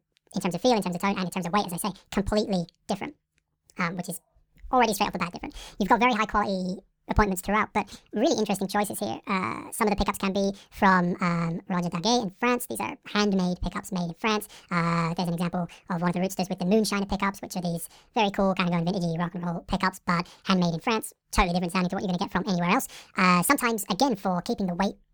in terms of feel, in terms of tone, and in terms of weight, as I say, completely different, um, which is already straight off the bat different. You've got very high quality appointments throughout, but really interesting choices here uh, some of the pickups can be from um, Roger Daguet in France these are handmade pickups made in France uh, there's an example of one of the Rootsters with the Moonshiner pickups which are these very cool kind of going vintagey rock and roll pickups but handmade in France totally different sounding to what you're going to get from anywhere else uh, sometimes again for keeping the weight